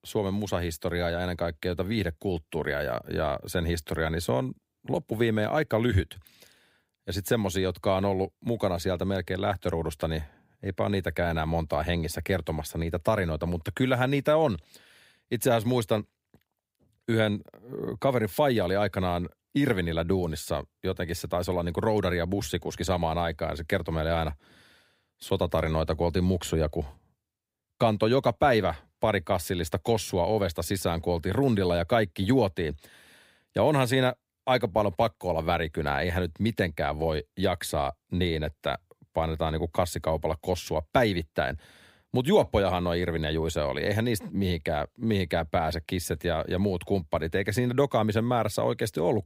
Suomen musahistoriaa ja ennen kaikkea jotain viihdekulttuuria ja, ja sen historiaa, niin se on loppuviimein aika lyhyt. Ja sitten semmoisia, jotka on ollut mukana sieltä melkein lähtöruudusta, niin ei pa niitäkään enää montaa hengissä kertomassa niitä tarinoita, mutta kyllähän niitä on. Itse asiassa muistan, yhden kaverin faija oli aikanaan Irvinillä duunissa. Jotenkin se taisi olla niin roudari ja bussikuski samaan aikaan. Se kertoi meille aina sotatarinoita, kun oltiin muksuja, kun kantoi joka päivä pari kassillista kossua ovesta sisään, kun oltiin rundilla ja kaikki juotiin. Ja onhan siinä aika paljon pakko olla värikynää. Eihän nyt mitenkään voi jaksaa niin, että – painetaan niin kassikaupalla kossua päivittäin. Mutta juoppojahan noin Irvin ja Juise oli. Eihän niistä mihinkään, mihinkään pääse kisset ja, ja, muut kumppanit. Eikä siinä dokaamisen määrässä oikeasti